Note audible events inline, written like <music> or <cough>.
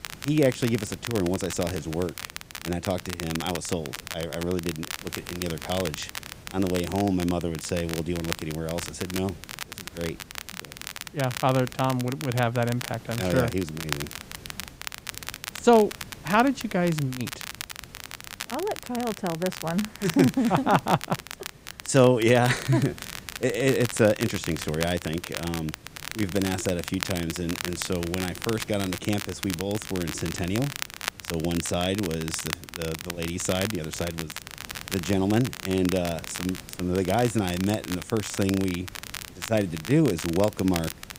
he actually gave us a tour, and once I saw his work, and I talked to him, I was sold. I, I really didn't look at any other college on the way home. My mother would say, "Well, do you want to look anywhere else?" I said, "No, this is great." Mm-hmm. so." Yeah, Father Tom would would have that impact. I'm oh, sure. yeah, he was amazing. Yeah. So, how did you guys meet? I'll let Kyle tell this one. <laughs> <laughs> so yeah, <laughs> it, it's an interesting story. I think um, we've been asked that a few times, and and so when I first got onto campus, we both were in Centennial. So one side was the the, the lady side, the other side was the gentleman, and uh, some some of the guys and I met. And the first thing we decided to do is welcome our